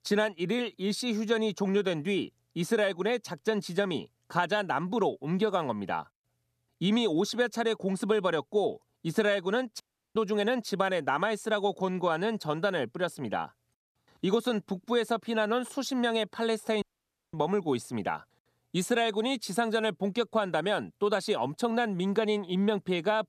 지난 1일 일시 휴전이 종료된 뒤 이스라엘군의 작전 지점이 가자 남부로 옮겨간 겁니다. 이미 50여 차례 공습을 벌였고 이스라엘군은 작전 도중에는 집안에 남아 있으라고 권고하는 전단을 뿌렸습니다. 이곳은 북부에서 피난온 수십 명의 팔레스타인 머물고 있습니다. 이스라엘 군이 지상전을 본격화한다면 또다시 엄청난 민간인 인명피해가